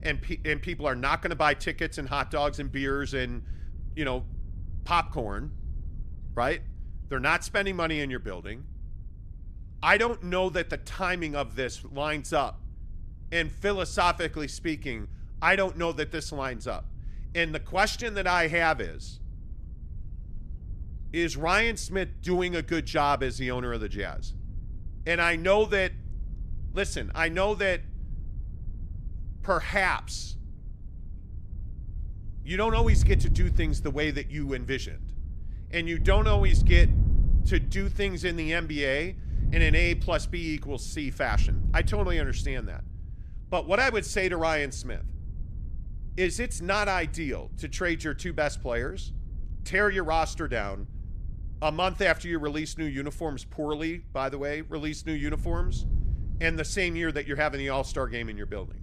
and pe- and people are not going to buy tickets and hot dogs and beers and you know popcorn right they're not spending money in your building i don't know that the timing of this lines up and philosophically speaking i don't know that this lines up and the question that i have is is ryan smith doing a good job as the owner of the jazz and i know that Listen, I know that perhaps you don't always get to do things the way that you envisioned. And you don't always get to do things in the NBA in an A plus B equals C fashion. I totally understand that. But what I would say to Ryan Smith is it's not ideal to trade your two best players, tear your roster down a month after you release new uniforms poorly, by the way, release new uniforms and the same year that you're having the all-star game in your